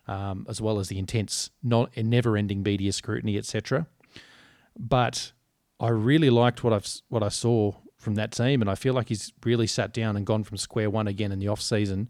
um, as well as the intense never ending media scrutiny etc but i really liked what, I've, what i saw from that team and i feel like he's really sat down and gone from square one again in the off-season